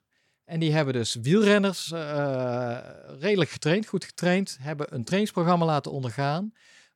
En die hebben dus wielrenners uh, redelijk getraind, goed getraind. Hebben een trainingsprogramma laten ondergaan.